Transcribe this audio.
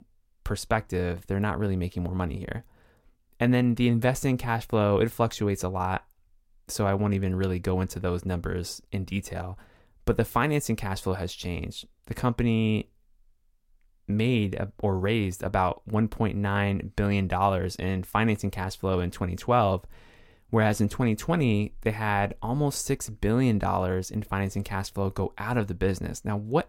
perspective, they're not really making more money here and then the investing cash flow it fluctuates a lot so i won't even really go into those numbers in detail but the financing cash flow has changed the company made a, or raised about 1.9 billion dollars in financing cash flow in 2012 whereas in 2020 they had almost 6 billion dollars in financing cash flow go out of the business now what